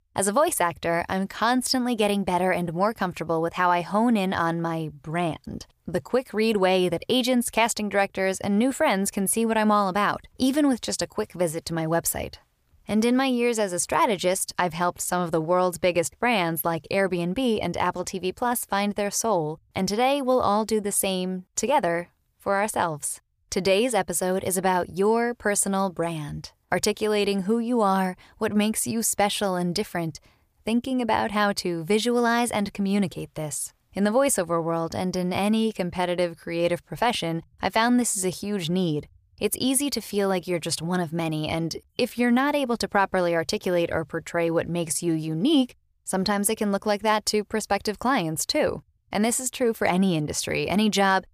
As a voice actor, I'm constantly getting better and more comfortable with how I hone in on my brand, the quick read way that agents, casting directors, and new friends can see what I'm all about, even with just a quick visit to my website. And in my years as a strategist, I've helped some of the world's biggest brands like Airbnb and Apple TV Plus find their soul. And today, we'll all do the same together for ourselves. Today's episode is about your personal brand. Articulating who you are, what makes you special and different, thinking about how to visualize and communicate this. In the voiceover world and in any competitive creative profession, I found this is a huge need. It's easy to feel like you're just one of many, and if you're not able to properly articulate or portray what makes you unique, sometimes it can look like that to prospective clients too. And this is true for any industry, any job,